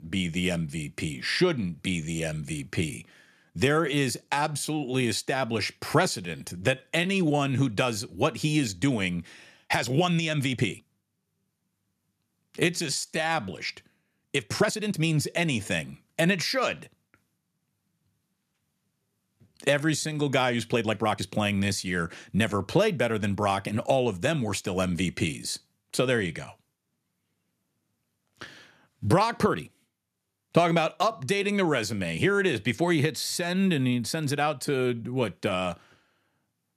be the MVP, shouldn't be the MVP. There is absolutely established precedent that anyone who does what he is doing has won the MVP. It's established if precedent means anything, and it should every single guy who's played like Brock is playing this year, never played better than Brock and all of them were still MVPs. So there you go. Brock Purdy talking about updating the resume. Here it is before you hit send and he sends it out to what, uh,